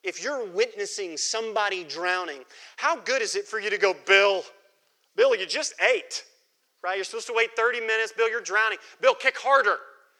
if you're witnessing somebody drowning, how good is it for you to go, Bill? Bill, you just ate, right? You're supposed to wait 30 minutes. Bill, you're drowning. Bill, kick harder.